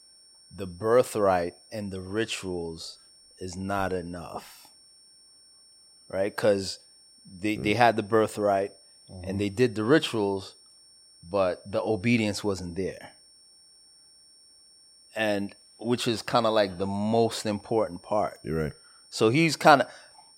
the birthright and the rituals is not enough, right? Because they, mm-hmm. they had the birthright mm-hmm. and they did the rituals, but the obedience wasn't there, and which is kind of like the most important part, You're right? So he's kind of,